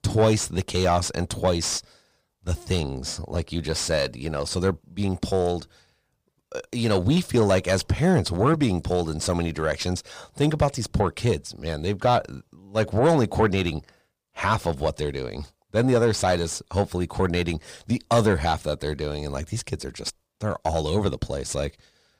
twice the chaos and twice the things like you just said. You know, so they're being pulled you know we feel like as parents we're being pulled in so many directions think about these poor kids man they've got like we're only coordinating half of what they're doing then the other side is hopefully coordinating the other half that they're doing and like these kids are just they're all over the place like